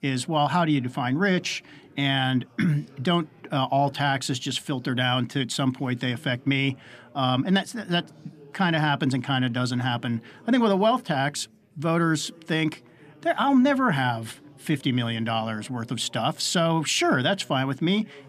is, well, how do you define rich? And don't uh, all taxes just filter down to at some point they affect me? Um, and that's, that that kind of happens and kind of doesn't happen. I think with a wealth tax, voters think, that I'll never have. Fifty million dollars worth of stuff. So sure, that's fine with me.